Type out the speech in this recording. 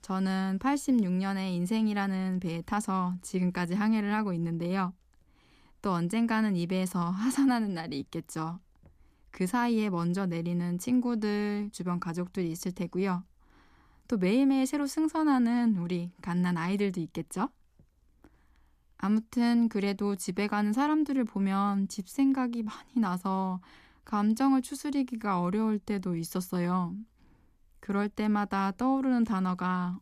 저는 86년에 인생이라는 배에 타서 지금까지 항해를 하고 있는데요. 또 언젠가는 입에서 화산하는 날이 있겠죠. 그 사이에 먼저 내리는 친구들 주변 가족들이 있을 테고요. 또 매일매일 새로 승선하는 우리 갓난 아이들도 있겠죠? 아무튼, 그래도 집에 가는 사람들을 보면 집 생각이 많이 나서 감정을 추스리기가 어려울 때도 있었어요. 그럴 때마다 떠오르는 단어가